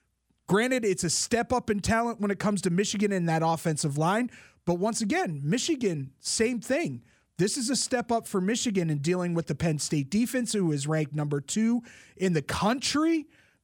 Granted, it's a step up in talent when it comes to Michigan in that offensive line. But once again, Michigan, same thing. This is a step up for Michigan in dealing with the Penn State defense, who is ranked number two in the country.